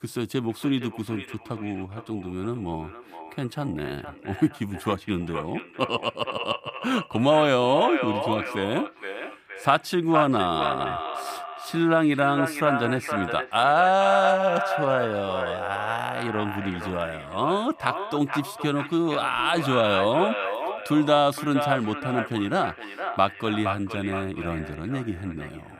제 목소리 듣고선 좋다고 할 정도면은 뭐 괜찮네. 어머 기분 좋아하시는데요. 고마워요. 우리 중학생. 4791 신랑이랑 술 한잔했습니다. 아 좋아요. 아 이런 분위기 좋아요. 닭똥집 시켜놓고 아 좋아요. 둘다 술은 잘 못하는 편이라. 막걸리 한 잔에 이런저런 얘기 했네요.